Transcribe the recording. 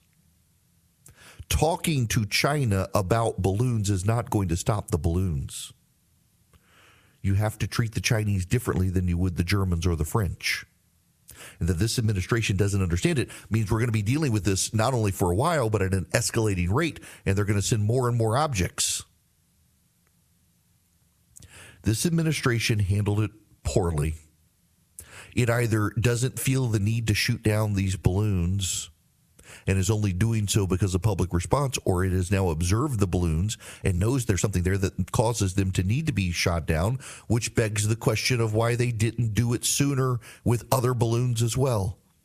Talking to China about balloons is not going to stop the balloons. You have to treat the Chinese differently than you would the Germans or the French. That this administration doesn't understand it means we're going to be dealing with this not only for a while, but at an escalating rate, and they're going to send more and more objects. This administration handled it poorly. It either doesn't feel the need to shoot down these balloons. And is only doing so because of public response, or it has now observed the balloons and knows there's something there that causes them to need to be shot down, which begs the question of why they didn't do it sooner with other balloons as well.